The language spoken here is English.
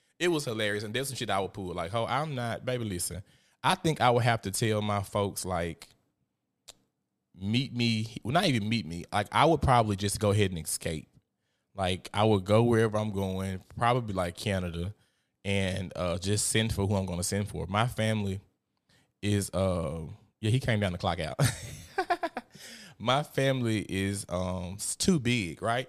it was hilarious. And there's some shit I would pull. Like, oh, I'm not. Baby, listen. I think I would have to tell my folks. Like, meet me. Well, not even meet me. Like, I would probably just go ahead and escape. Like, I would go wherever I'm going. Probably like Canada, and uh, just send for who I'm going to send for my family is uh yeah he came down the clock out my family is um too big right